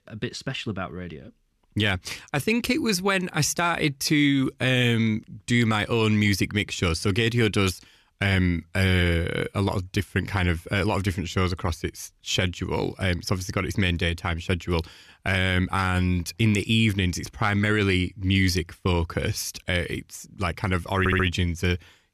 a bit special about radio. Yeah, I think it was when I started to um do my own music mix shows. So Gadio does. Um, uh, a lot of different kind of uh, a lot of different shows across its schedule. Um, it's obviously got its main daytime schedule, um, and in the evenings it's primarily music focused. Uh, it's like kind of origins a